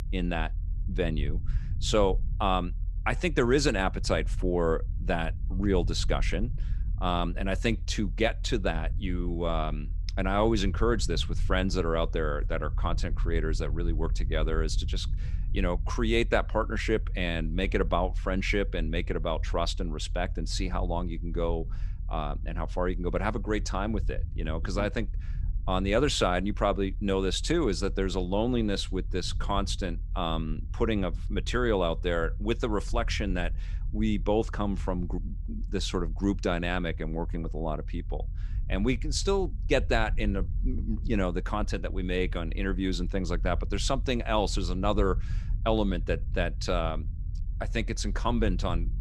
in that venue, so um I think there is an appetite for that real discussion, um and I think to get to that you um and I always encourage this with friends that are out there that are content creators that really work together is to just you know create that partnership and make it about friendship and make it about trust and respect and see how long you can go um, and how far you can go, but have a great time with it, you know because mm-hmm. I think on the other side and you probably know this too is that there's a loneliness with this constant um, putting of material out there with the reflection that we both come from gr- this sort of group dynamic and working with a lot of people and we can still get that in the you know the content that we make on interviews and things like that but there's something else there's another element that that um, I think it's incumbent on